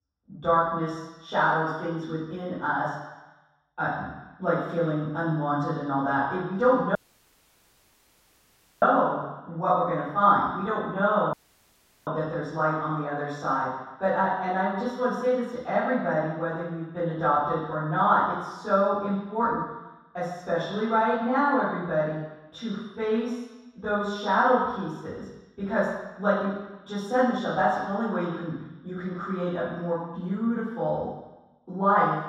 darkness shadows things within us uh, like feeling unwanted and all that it, we don't know what we're going to find we don't know that there's light on the other side but I, and i just want to say this to everybody whether you've been adopted or not it's so important especially right now everybody to face those shadow pieces because like you just said Michelle that's the only way you can you can create a more beautiful life